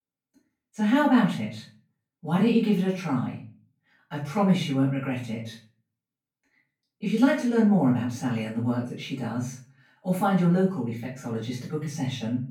So how about it? Why don't you give it a try? I promise you won't regret it. If you'd like to learn more about Sally and the work that she does, or find your local reflexologist to book a session,